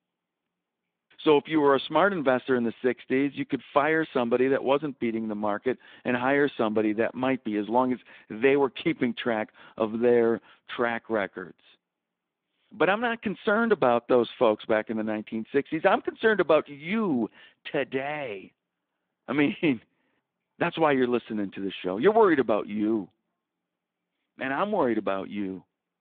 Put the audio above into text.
so, if you were a smart investor in the 60s, you could fire somebody that wasn't beating the market and hire somebody that might be, as long as they were keeping track of their track records. But I'm not concerned about those folks back in the 1960s. I'm concerned about you today. I mean, that's why you're listening to this show. You're worried about you. And I'm worried about you.